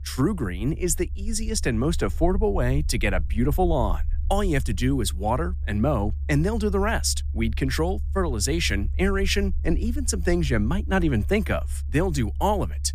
True Green is the easiest and most affordable way to get a beautiful lawn. All you have to do is water and mow, and they'll do the rest: weed control, fertilization, aeration, and even some things you might not even think of. They'll do all of it,